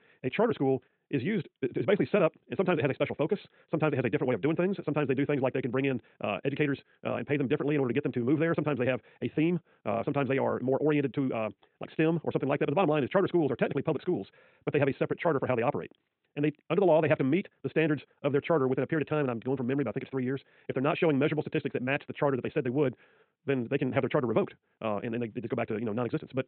A charter school is used to, is basically set up and sometimes it has a special focus. sometimes it has a different way of doing things. sometimes they do things like they can bring in uh, educators uh, and pay them differently in order to get them to move there. sometimes they have a theme uh, sometimes they are more oriented to uh, like STEM or something like that, but the bottom line is, charter schools are technically public schools, but they have a separate charter for how they operate. And they, under the law, they have to meet the standards of their charter within a period of time. And I'm going from memory, but I think it's three years. If they're not showing measurable statistics that match the charter that they said they would, then they can have their charter revoked, uh, and, and then they just go back to you know nonexistence. But